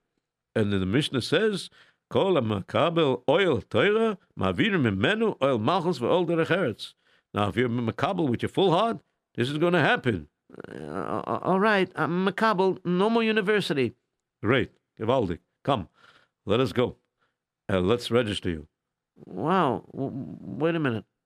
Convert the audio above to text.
And then the Mishnah says, "Call a makabel oil Torah, oil for Now, if you're a makabel with your full heart, this is going to happen. Uh, uh, all right. uh, makabel. No more university. Great, Evaldi, come, let us go. Uh, let's register you. Wow, wait a minute.